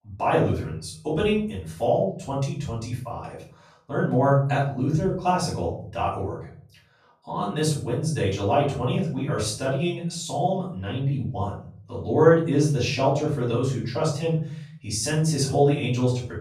by Lutherans, opening in fall 2025. Learn more at LutherClassical.org. On this Wednesday, July 20th, we are studying Psalm 91. The Lord is the shelter for those who trust him. He sends his holy angels to